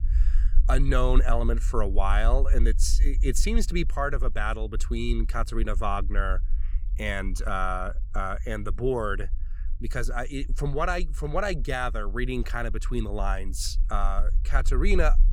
Unknown element for a while. And it's, it seems to be part of a battle between Katarina Wagner and, uh, uh, and the board because I, it, from what I, from what I gather reading kind of between the lines, uh, Katarina a-